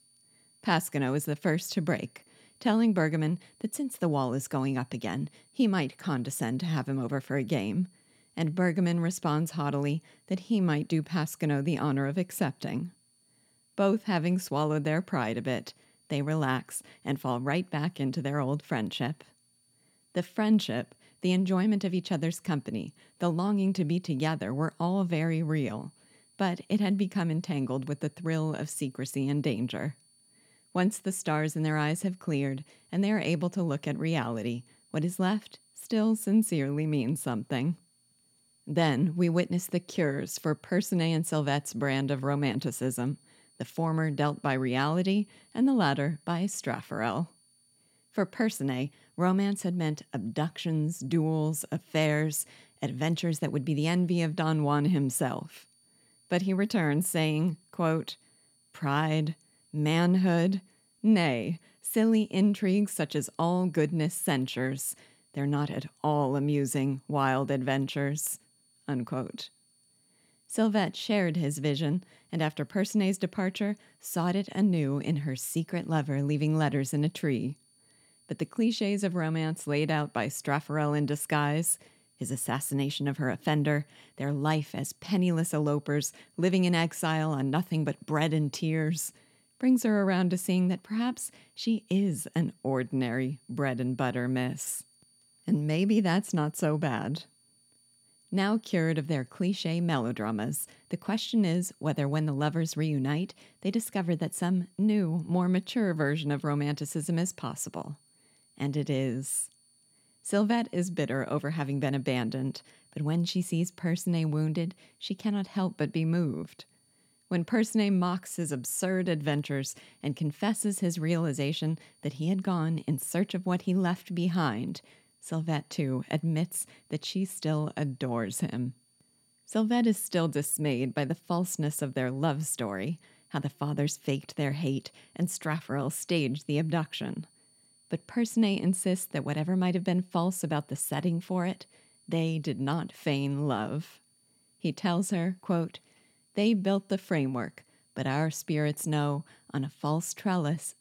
Pascano is the first to break, telling Bergamon that since the wall is going up again, he might condescend to have him over for a game, and Bergamon responds haughtily that he might do Pascano the honor of accepting. Both having swallowed their pride a bit, they relax and fall right back into their old friendship the friendship the enjoyment of each other's company the longing to be together were all very real but it had become entangled with the thrill of secrecy and danger. once the stars in their eyes have cleared and they are able to look at reality what is left still sincerely means something then we witness the cures for percinet and silvette's brand of romanticism. The former dealt by reality and the latter by Straffarel. For Personae, romance had meant abductions, duels, affairs, adventures that would be the envy of Don Juan himself. But he returned saying, quote, Pride, manhood, nay, silly intrigues such as all goodness censures. They're not at all amusing, wild adventures. Unquote. Sylvette shared his vision and after percinet's departure sought it anew in her secret lover leaving letters in a tree but the cliches of romance laid out by straffarel in disguise his assassination of her offender their life as penniless elopers living in exile on nothing but bread and tears brings her around to seeing that perhaps she is an ordinary bread and butter miss and maybe that's not so bad. Now cured of their cliche melodramas, the question is whether when the lovers reunite, they discover that some new, more mature version of romanticism is possible. And it is. Sylvette is bitter over having been abandoned, but when she sees Percinet wounded, she cannot help but be moved. When Percinet mocks his absurd adventures and confesses his realization that he had gone in search of what he left behind, Sylvette, too, admits that she still adores him. Sylvette is still dismayed by the falseness of their love story, how the fathers faked their hate and Strafferel staged the abduction. But Personet insists that whatever might have been false about the setting for it, they did not feign love. He tells her, quote, They built the framework, but our spirits know on a false trellis